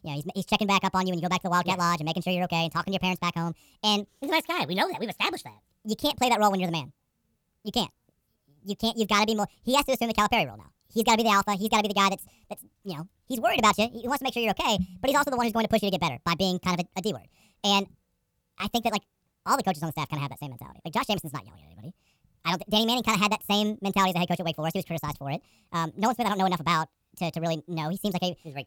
you know, he's he's checking back up on you when you go back to the Wildcat yeah. Lodge and making sure you're okay and talking to your parents back home. And he's a nice guy. We know that. We've established that. You can't play that role when you're the man. You can't. You can't you've got to be more. He has to assume the Calipari role now. He's got to be the alpha. He's got to be the guy that's that's, you know, He's worried about you. He wants to make sure you're okay, but he's also the one who's going to push you to get better by being kind of a, a D word. And I think that like all the coaches on the staff kind of have that same mentality. Like Josh Jameson's not yelling at anybody. I don't think Danny Manning kind of had that same mentality as a head coach at Wake Forest. He was criticized for it. Um Nolan Smith, I don't know enough about to to really know. He seems like a He's very